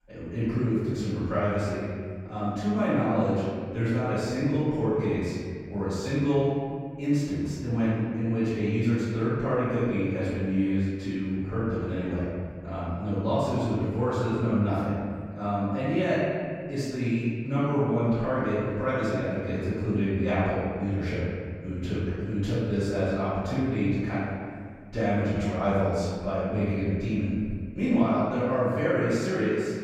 improve consumer privacy. Um, to my knowledge, there's not a single court case or a single instance in, when, in which a user's third-party cookie has been used to hurt them in any way. Um, no lawsuits, no divorces, no nothing. Um, and yet it's the number one target of privacy advocates including the Apple leadership who took who took this as an opportunity to kind of damage its rivals by making it a demon meanwhile there are very serious